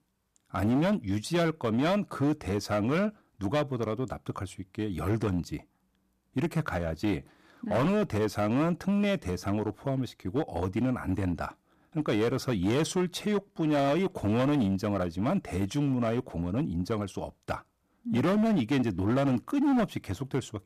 아니면 유지할 거면 그 대상을 누가 보더라도 납득할 수 있게 열든지, 이렇게 가야지, 네. 어느 대상은 특례 대상으로 포함시키고 을 어디는 안 된다. 그러니까 예를 들어서 예술 체육 분야의 공원은 인정을 하지만 대중문화의 공원은 인정할 수 없다. 음. 이러면 이게 이제 논란은 끊임없이 계속될 수